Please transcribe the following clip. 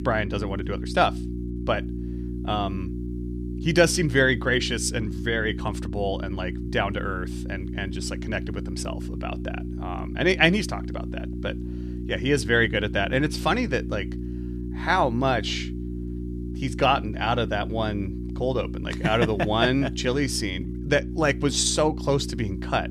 Brian doesn't want to do other stuff, but um, he does seem very gracious and very comfortable and like down to earth and, and just like connected with himself about that. Um, and, he, and he's talked about that, but yeah, he is very good at that. And it's funny that like how much he's gotten out of that one, cold open like out of the one chili scene that like was so close to being cut